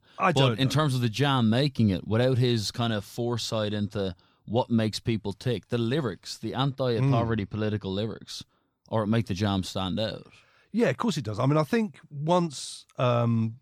I don't but know. in terms of the jam making it without his kind of foresight into what makes people tick. The lyrics, the anti poverty mm. political lyrics, or it make the jam stand out, yeah, of course it does. I mean, I think once um